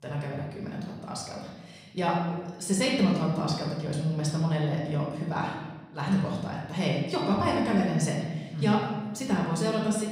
kävellä 10 000 askelta. Ja se 7 000 askeltakin olisi mun mielestä monelle jo hyvä lähtökohta, että hei joka päivä kävelen sen mm. ja sitähän voi seurata